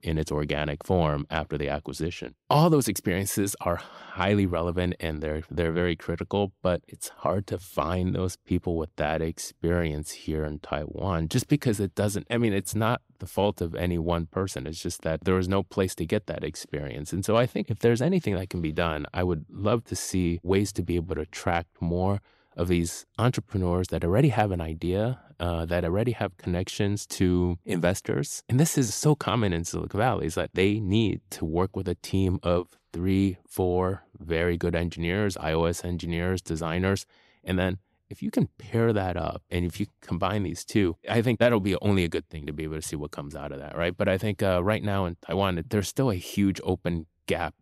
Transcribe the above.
in its organic form after the acquisition all those experiences are highly relevant and they're they're very critical but it's hard to find those people with that experience here in Taiwan just because it doesn't i mean it's not the fault of any one person it's just that there is no place to get that experience and so i think if there's anything that can be done i would love to see ways to be able to attract more of these entrepreneurs that already have an idea uh, that already have connections to investors and this is so common in silicon valley is that they need to work with a team of three four very good engineers ios engineers designers and then if you can pair that up and if you combine these two i think that'll be only a good thing to be able to see what comes out of that right but i think uh, right now in taiwan there's still a huge open gap